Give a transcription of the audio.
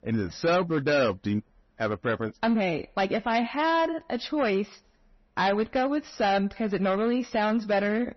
And the sub or dub? Do you have a preference? Okay, like if I had a choice, I would go with sub because it normally sounds better.